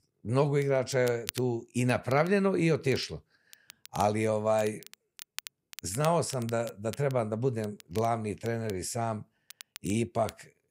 mnogo igrača je tu i napravljeno i otišlo. Ali ovaj... Znao sam da, da trebam da budem glavni trener i sam i ipak